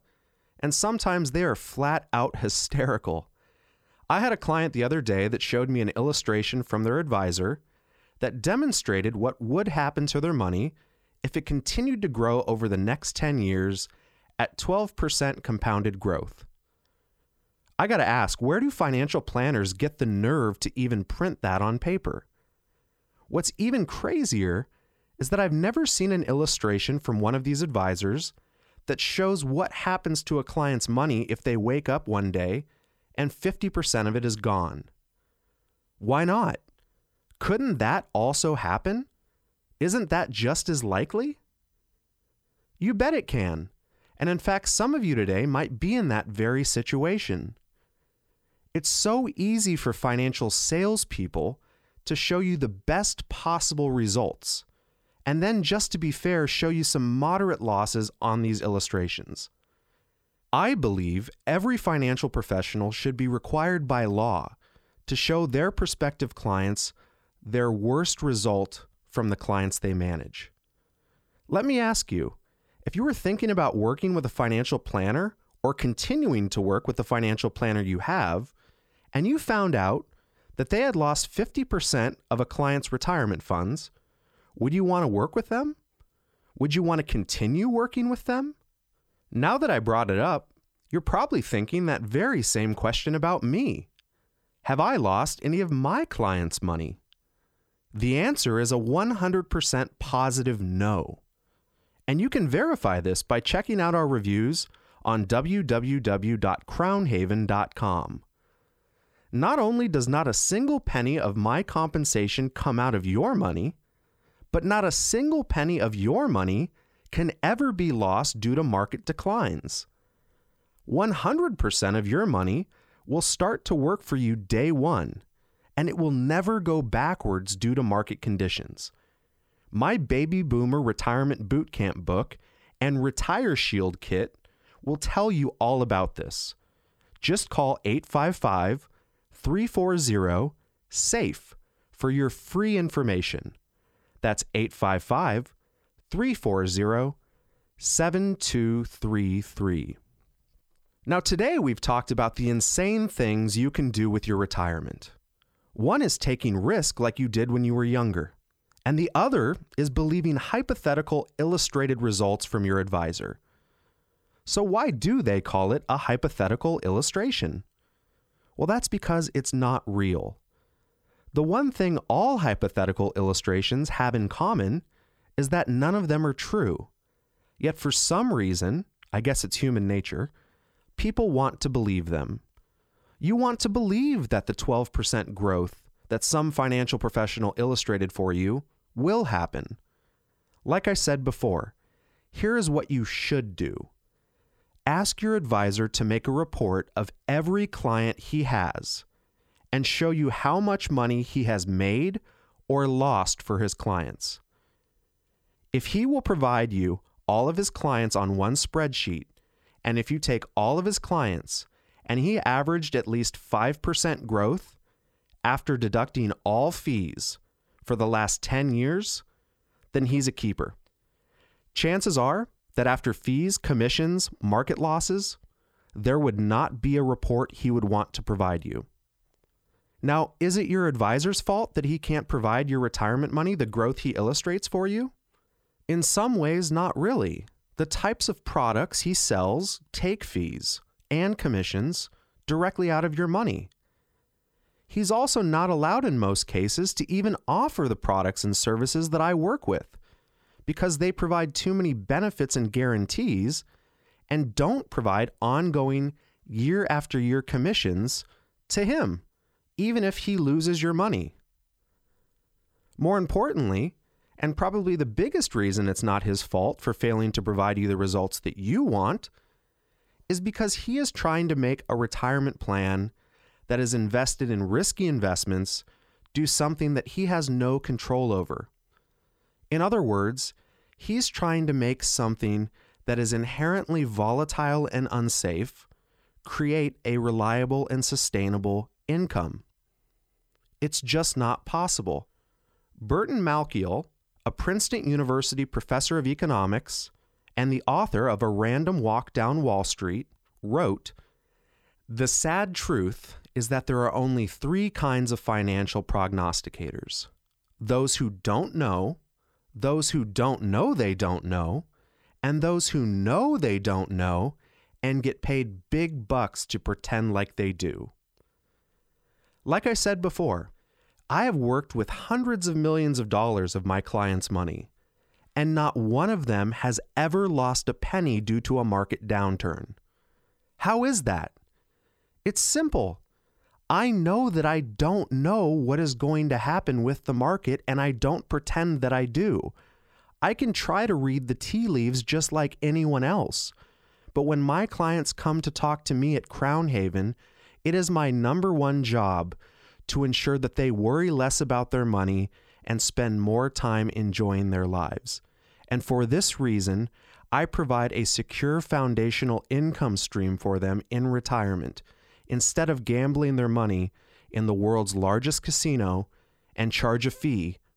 and sometimes they are flat out hysterical. I had a client the other day that showed me an illustration from their advisor that demonstrated what would happen to their money if it continued to grow over the next 10 years at 12% compounded growth. I gotta ask, where do financial planners get the nerve to even print that on paper? What's even crazier is that I've never seen an illustration from one of these advisors that shows what happens to a client's money if they wake up one day and 50% of it is gone. Why not? Couldn't that also happen? Isn't that just as likely? You bet it can. And in fact, some of you today might be in that very situation. It's so easy for financial salespeople to show you the best possible results and then, just to be fair, show you some moderate losses on these illustrations. I believe every financial professional should be required by law to show their prospective clients their worst result from the clients they manage. Let me ask you if you were thinking about working with a financial planner or continuing to work with the financial planner you have, and you found out that they had lost 50% of a client's retirement funds, would you want to work with them? Would you want to continue working with them? Now that I brought it up, you're probably thinking that very same question about me Have I lost any of my clients' money? The answer is a 100% positive no. And you can verify this by checking out our reviews on www.crownhaven.com. Not only does not a single penny of my compensation come out of your money, but not a single penny of your money can ever be lost due to market declines. 100% of your money will start to work for you day one, and it will never go backwards due to market conditions. My Baby Boomer Retirement Boot Camp book and Retire Shield Kit will tell you all about this. Just call 855 855- 340 SAFE for your free information. That's 855 340 7233. Now, today we've talked about the insane things you can do with your retirement. One is taking risk like you did when you were younger, and the other is believing hypothetical illustrated results from your advisor. So, why do they call it a hypothetical illustration? Well, that's because it's not real. The one thing all hypothetical illustrations have in common is that none of them are true. Yet, for some reason, I guess it's human nature, people want to believe them. You want to believe that the 12% growth that some financial professional illustrated for you will happen. Like I said before, here is what you should do. Ask your advisor to make a report of every client he has and show you how much money he has made or lost for his clients. If he will provide you all of his clients on one spreadsheet, and if you take all of his clients and he averaged at least 5% growth after deducting all fees for the last 10 years, then he's a keeper. Chances are, that after fees, commissions, market losses, there would not be a report he would want to provide you. Now, is it your advisor's fault that he can't provide your retirement money the growth he illustrates for you? In some ways, not really. The types of products he sells take fees and commissions directly out of your money. He's also not allowed, in most cases, to even offer the products and services that I work with. Because they provide too many benefits and guarantees and don't provide ongoing year after year commissions to him, even if he loses your money. More importantly, and probably the biggest reason it's not his fault for failing to provide you the results that you want, is because he is trying to make a retirement plan that is invested in risky investments do something that he has no control over. In other words, he's trying to make something that is inherently volatile and unsafe create a reliable and sustainable income. It's just not possible. Burton Malkiel, a Princeton University professor of economics and the author of A Random Walk Down Wall Street, wrote The sad truth is that there are only three kinds of financial prognosticators those who don't know. Those who don't know they don't know, and those who know they don't know, and get paid big bucks to pretend like they do. Like I said before, I have worked with hundreds of millions of dollars of my clients' money, and not one of them has ever lost a penny due to a market downturn. How is that? It's simple. I know that I don't know what is going to happen with the market and I don't pretend that I do. I can try to read the tea leaves just like anyone else. But when my clients come to talk to me at Crown Haven, it is my number one job to ensure that they worry less about their money and spend more time enjoying their lives. And for this reason, I provide a secure foundational income stream for them in retirement. Instead of gambling their money in the world's largest casino and charge a fee